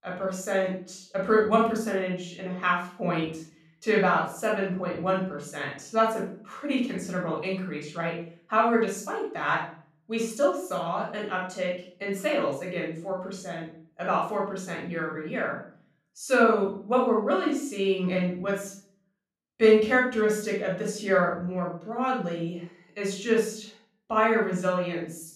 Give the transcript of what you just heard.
a percent, a per, one percentage and a half point to about 7.1%. So that's a pretty considerable increase, right? However, despite that, we still saw an uptick in sales again, 4%, about 4% year over year. So what we're really seeing and what's been characteristic of this year more broadly is just buyer resilience